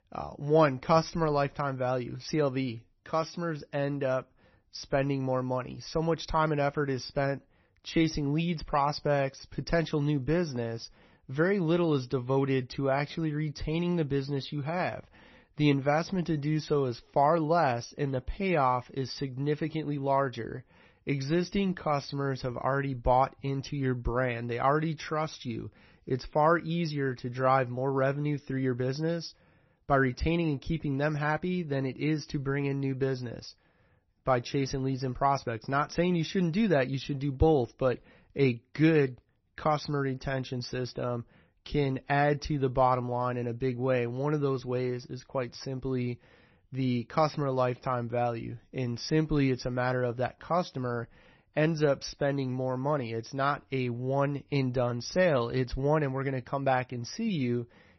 Uh, one customer lifetime value CLV customers end up spending more money. So much time and effort is spent chasing leads, prospects, potential new business. Very little is devoted to actually retaining the business you have. The investment to do so is far less, and the payoff is significantly larger. Existing customers have already bought into your brand, they already trust you. It's far easier to drive more revenue through your business. By retaining and keeping them happy, than it is to bring in new business by chasing leads and prospects. Not saying you shouldn't do that, you should do both, but a good customer retention system can add to the bottom line in a big way. One of those ways is quite simply the customer lifetime value. And simply, it's a matter of that customer ends up spending more money. It's not a one and done sale, it's one and we're gonna come back and see you.